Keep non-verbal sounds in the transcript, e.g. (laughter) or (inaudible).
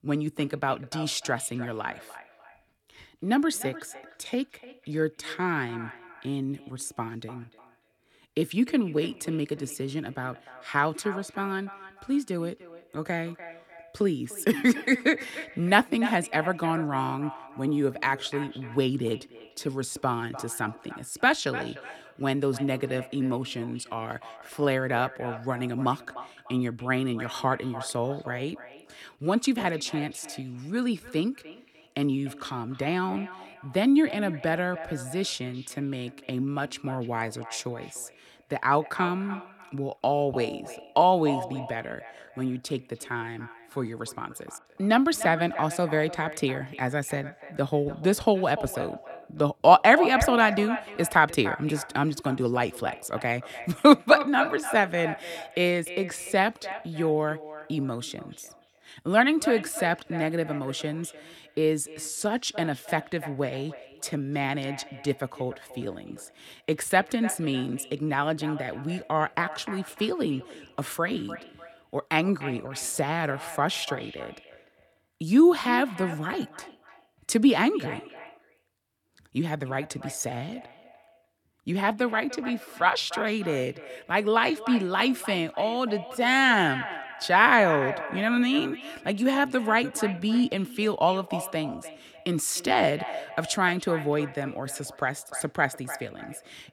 when you think about de-stressing your life number six take your time in responding. If you can wait to make a decision about how to respond, please do it, okay? Please. (laughs) Nothing has ever gone wrong when you have actually waited to respond to something, especially when those negative emotions are flared up or running amok in your brain and your heart and your soul, right? Once you've had a chance to really think and you've calmed down, then you're in a better position to make a much more wiser choice. The outcome will always always be better when you take the time for your responses. Number 7 also very top tier. As I said, the whole this whole episode, the all, every episode I do is top tier. I'm just I'm just going to do a light flex, okay? (laughs) but number 7 is accept your emotions. Learning to accept negative emotions is such an effective way to manage difficult feelings. Acceptance means acknowledging that we are actually feeling afraid or angry or sad or frustrated. You have the right to be angry. You have the right to be sad. You have the right to be frustrated. Like life be life in all the time child you know what i mean like you have the right to be and feel all of these things instead of trying to avoid them or suppress suppress these feelings